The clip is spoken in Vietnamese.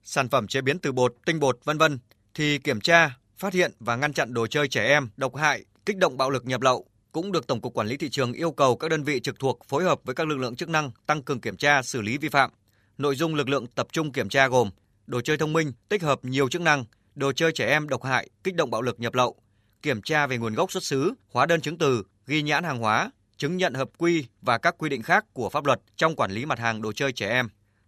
sản phẩm chế biến từ bột, tinh bột vân vân thì kiểm tra, phát hiện và ngăn chặn đồ chơi trẻ em độc hại, kích động bạo lực nhập lậu. Cũng được Tổng cục Quản lý thị trường yêu cầu các đơn vị trực thuộc phối hợp với các lực lượng chức năng tăng cường kiểm tra, xử lý vi phạm. Nội dung lực lượng tập trung kiểm tra gồm: đồ chơi thông minh tích hợp nhiều chức năng, đồ chơi trẻ em độc hại, kích động bạo lực nhập lậu, kiểm tra về nguồn gốc xuất xứ, hóa đơn chứng từ, ghi nhãn hàng hóa, chứng nhận hợp quy và các quy định khác của pháp luật trong quản lý mặt hàng đồ chơi trẻ em.